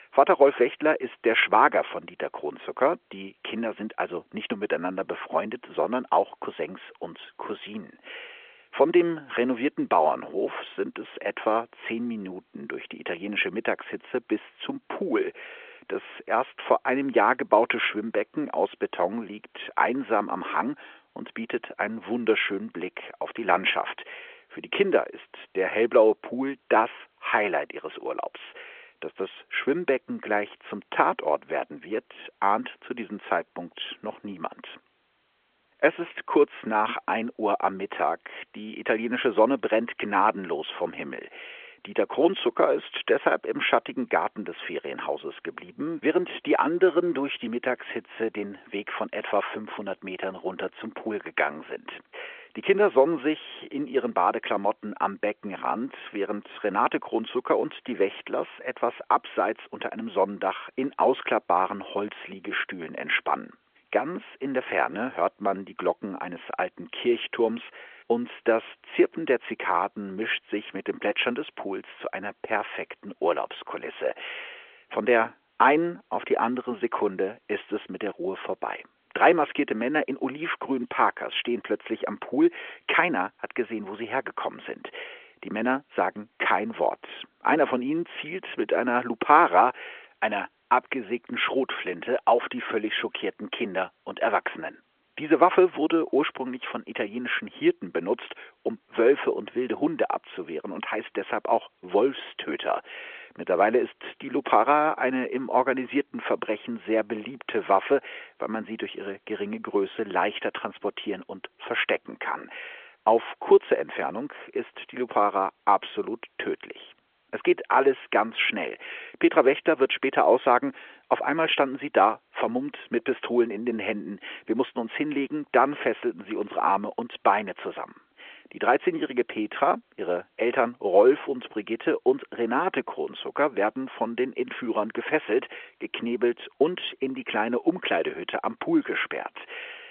Vater Rolf Wächtler ist der Schwager von Dieter Kronzucker. Die Kinder sind also nicht nur miteinander befreundet, sondern auch Cousins und Cousinen. Von dem renovierten Bauernhof sind es etwa zehn Minuten durch die italienische Mittagshitze bis zum Pool. Das erst vor einem Jahr gebaute Schwimmbecken aus Beton liegt einsam am Hang und bietet einen wunderschönen Blick auf die Landschaft. Für die Kinder ist der hellblaue Pool das Highlight ihres Urlaubs dass das Schwimmbecken gleich zum Tatort werden wird, ahnt zu diesem Zeitpunkt noch niemand. Es ist kurz nach ein Uhr am Mittag, die italienische Sonne brennt gnadenlos vom Himmel. Dieter Kronzucker ist deshalb im schattigen Garten des Ferienhauses geblieben, während die anderen durch die Mittagshitze den Weg von etwa 500 Metern runter zum Pool gegangen sind. Die Kinder sonnen sich in ihren Badeklamotten am Beckenrand, während Renate Kronzucker und die Wächtlers etwas abseits unter einem Sonnendach in ausklappbaren Holzliegestühlen entspannen. Ganz in der Ferne hört man die Glocken eines alten Kirchturms und das Zirpen der Zikaden mischt sich mit dem Plätschern des Pools zu einer perfekten Urlaubskulisse. Von der einen auf die andere Sekunde ist es mit der Ruhe vorbei. Drei maskierte Männer in olivgrünen Parkas stehen plötzlich am Pool. Keiner hat gesehen, wo sie hergekommen sind. Die Männer sagen kein Wort. Einer von ihnen zielt mit einer Lupara, einer abgesägten Schrotflinte auf die völlig schockierten Kinder und Erwachsenen. Diese Waffe wurde ursprünglich von italienischen Hirten benutzt, um Wölfe und wilde Hunde abzuwehren und heißt deshalb auch Wolfstöter. Mittlerweile ist die Lupara eine im organisierten Verbrechen sehr beliebte Waffe, weil man sie durch ihre geringe Größe leichter transportieren und verstecken kann. Auf kurze Entfernung ist die Lupara absolut tödlich. Es geht alles ganz schnell. Petra Wächter wird später aussagen, auf einmal standen sie da, vermummt, mit Pistolen in den Händen. Wir mussten uns hinlegen, dann fesselten sie unsere Arme und Beine zusammen. Die 13-jährige Petra, ihre Eltern Rolf und Brigitte und Renate Kronzucker werden von den Entführern gefesselt, geknebelt und in die kleine Umkleidehütte am Pool gesperrt.